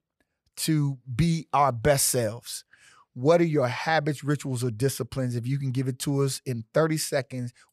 to be our best selves. What are your habits, rituals, or disciplines? If you can give it to us in 30 seconds,